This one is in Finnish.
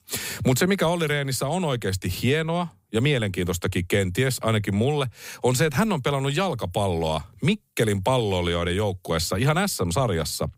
Mutta se, mikä Olli Reenissä on oikeasti hienoa ja mielenkiintoistakin kenties, ainakin mulle, on se, että hän on pelannut jalkapalloa Mikkelin pallolijoiden joukkuessa, ihan SM-sarjassa.